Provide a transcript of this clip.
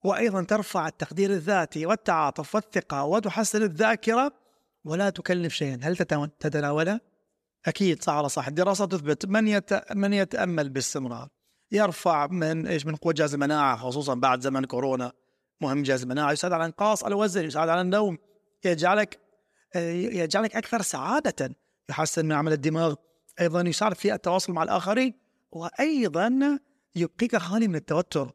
وأيضا ترفع التقدير الذاتي والتعاطف والثقة وتحسن الذاكرة ولا تكلف شيئا هل تتناوله؟ أكيد صح على صح الدراسة تثبت من, يتأمل باستمرار يرفع من إيش من قوة جهاز المناعة خصوصا بعد زمن كورونا مهم جهاز المناعة يساعد على انقاص الوزن يساعد على النوم يجعلك يجعلك أكثر سعادة يحسن من عمل الدماغ أيضا يساعد في التواصل مع الآخرين وأيضا يبقيك خالي من التوتر